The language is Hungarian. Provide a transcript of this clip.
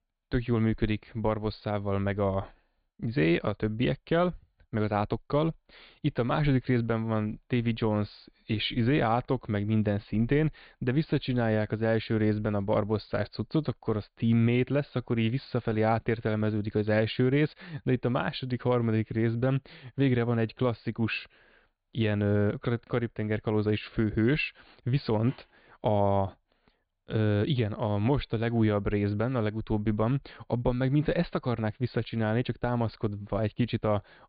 tök jól működik Barbosszával meg a Z, a többiekkel, meg az átokkal. Itt a második részben van TV Jones és izé átok, meg minden szintén, de visszacsinálják az első részben a barbosszás cuccot, akkor az teammate lesz, akkor így visszafelé átértelmeződik az első rész, de itt a második, harmadik részben végre van egy klasszikus ilyen karib kalóza is főhős, viszont a Uh, igen, a most a legújabb részben, a legutóbbiban, abban meg mintha ezt akarnák visszacsinálni, csak támaszkodva egy kicsit a,